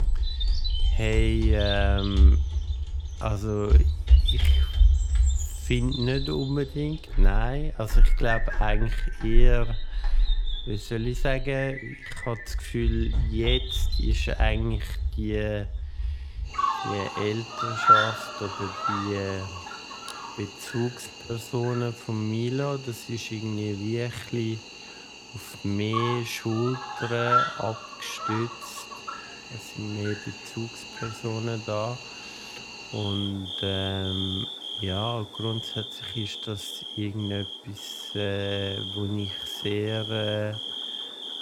Hey, ähm, also ich finde nicht unbedingt, nein, also ich glaube eigentlich eher, wie soll ich sagen, ich habe das Gefühl, jetzt ist eigentlich die die Elternschaft oder die Bezugspersonen von Milo, das ist irgendwie wirklich auf mehr Schultern abgestützt. Es sind mehr Bezugspersonen da. Und ähm, ja, grundsätzlich ist das irgendetwas, äh, wo ich sehr äh,